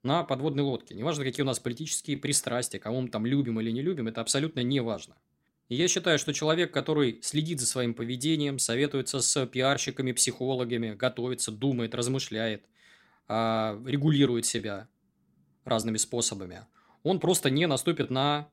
на подводной лодке. Неважно, какие у нас политические пристрастия, кого мы там любим или не любим, это абсолютно не важно. Я считаю, что человек, который следит за своим поведением, советуется с пиарщиками, психологами, готовится, думает, размышляет, регулирует себя разными способами, он просто не наступит на